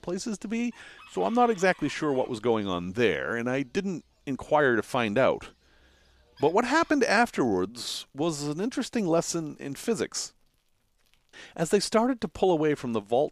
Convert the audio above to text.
places to be, so I'm not exactly sure what was going on there, and I didn't inquire to find out. But what happened afterwards was an interesting lesson in physics. As they started to pull away from the